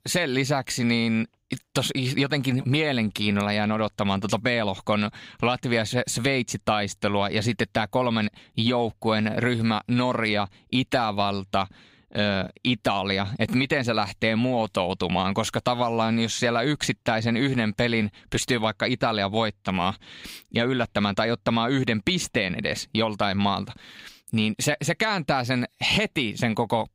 sen lisäksi niin jotenkin mielenkiinnolla jään odottamaan tuota B-lohkon Latvia-Sveitsi taistelua ja sitten tämä kolmen joukkueen ryhmä Norja, Itävalta. Italia, että miten se lähtee muotoutumaan, koska tavallaan jos siellä yksittäisen yhden pelin pystyy vaikka Italia voittamaan ja yllättämään tai ottamaan yhden pisteen edes joltain maalta, niin se, se kääntää sen heti sen koko